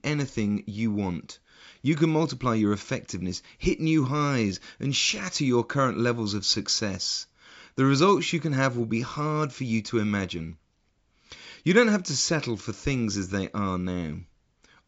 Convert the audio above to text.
anything you want you can multiply your effectiveness, hit new highs, and shatter your current levels of success. The results you can have will be hard for you to imagine. You don't have to settle for things as they are now.